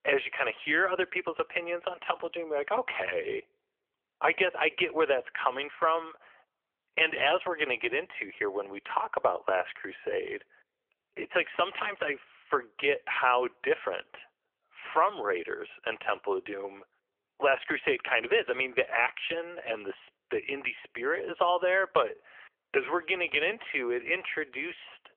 as you kind of hear other people's opinions on Temple of Doom, you're like, okay, I get, I get where that's coming from. And as we're going to get into here when we talk about Last Crusade, it's like sometimes I forget how different from Raiders and Temple of Doom, Last Crusade kind of is. I mean, the action and the the indie spirit is all there, but as we're gonna get into it introduced